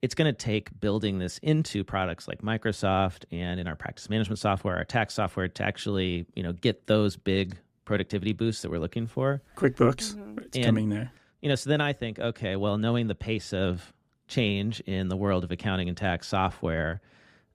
it's going to take building this into products like Microsoft and in our practice management software, our tax software, to actually, you know, get those big productivity boosts that we're looking for. QuickBooks, mm-hmm. it's and, coming there. You know, so then I think, okay, well, knowing the pace of change in the world of accounting and tax software, uh,